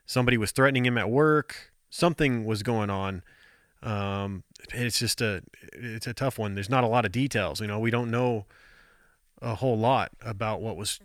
somebody was threatening him at work, something was going on um, and it's just a it's a tough one there's not a lot of details you know we don't know a whole lot about what was